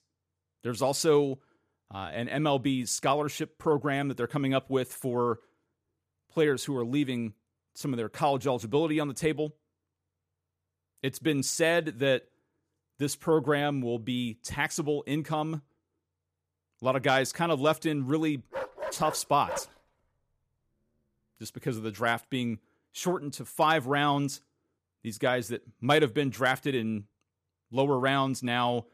There's also uh, an MLB scholarship program that they're coming up with for players who are leaving some of their college eligibility on the table it's been said that this program will be taxable income a lot of guys kind of left in really tough spots just because of the draft being shortened to five rounds these guys that might have been drafted in lower rounds now